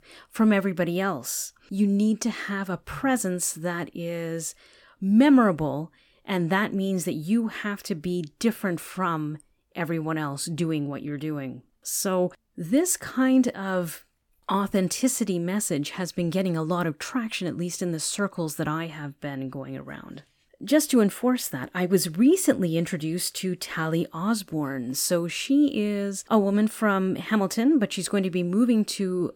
from everybody else. You need to have a presence that is Memorable, and that means that you have to be different from everyone else doing what you're doing. So, this kind of authenticity message has been getting a lot of traction, at least in the circles that I have been going around. Just to enforce that, I was recently introduced to Tally Osborne. So, she is a woman from Hamilton, but she's going to be moving to